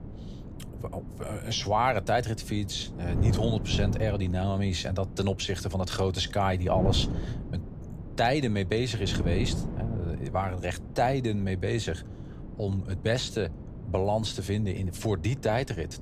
uh, op een zware tijdritfiets, uh, niet 100% aerodynamisch en dat ten opzichte van dat grote sky, die alles met tijden mee bezig is geweest. Er uh, waren recht tijden mee bezig om het beste balans te vinden in, voor die tijdrit